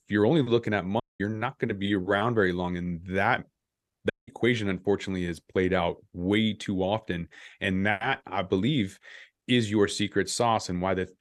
you're only looking at money, you're not going to be around very long. And that that equation, unfortunately, has played out way too often. And that I believe is your secret sauce, and why the